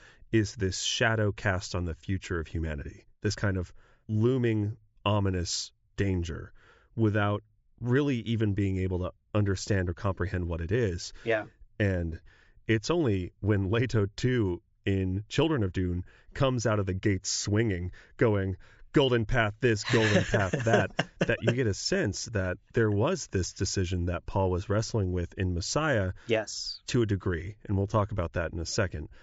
is this shadow cast on the future of humanity, this kind of looming, ominous danger without really even being able to understand or comprehend what it is. Yeah. And it's only when Leto II in Children of Dune comes out of the gates swinging, going, Golden Path, this Golden Path, that—that that, that you get a sense that there was this decision that Paul was wrestling with in Messiah, yes, to a degree, and we'll talk about that in a second.